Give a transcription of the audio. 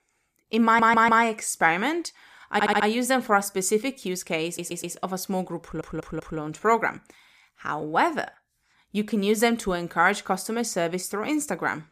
In my experiment, I use them for a specific use case of a small group launch program. However, you can use them to encourage customer service through Instagram.